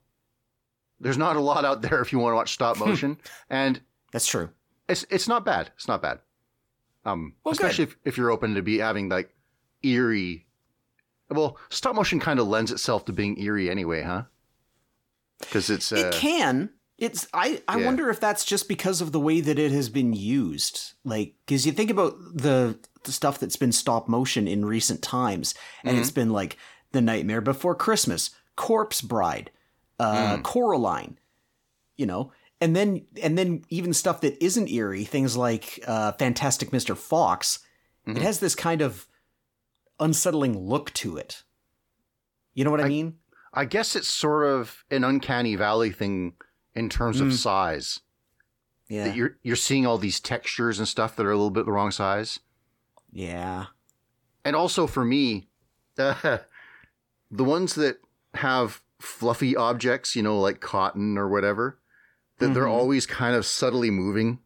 there's not a lot out there if you want to watch stop motion. and that's true. It's it's not bad. It's not bad. Um, well, especially if, if you're open to be having like eerie well, stop motion kind of lends itself to being eerie anyway, huh? Cuz it's uh, It can. It's I I yeah. wonder if that's just because of the way that it has been used. Like cuz you think about the the stuff that's been stop motion in recent times and mm-hmm. it's been like The Nightmare Before Christmas, Corpse Bride, uh mm. Coraline, you know? And then, and then, even stuff that isn't eerie, things like uh, Fantastic Mr. Fox, mm-hmm. it has this kind of unsettling look to it. You know what I, I mean? I guess it's sort of an uncanny valley thing in terms mm. of size. Yeah. That you're, you're seeing all these textures and stuff that are a little bit the wrong size. Yeah. And also for me, uh, the ones that have fluffy objects, you know, like cotton or whatever that mm-hmm. they're always kind of subtly moving